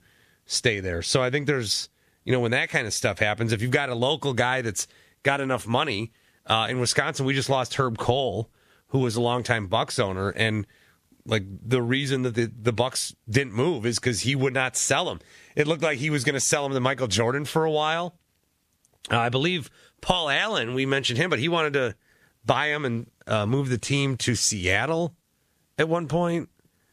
stay there. So I think there's, you know, when that kind of stuff happens, if you've got a local guy that's got enough money, uh, in Wisconsin, we just lost Herb Cole, who was a longtime Bucks owner, and like the reason that the the Bucks didn't move is because he would not sell them. It looked like he was going to sell them to Michael Jordan for a while, uh, I believe. Paul Allen, we mentioned him, but he wanted to buy him and uh, move the team to Seattle. At one point,